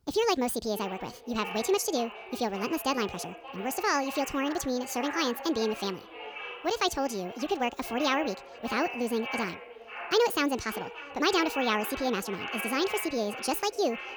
If you're like most CPAs I work with, you have way too much to do, you feel relentless deadline pressure, and worst of all, you feel torn between serving clients and being with family. What if I told you you could work a 40 hour week without losing a dime? I know it sounds impossible. But my Down to 40 hours CPA mastermind is designed for CPAs just like you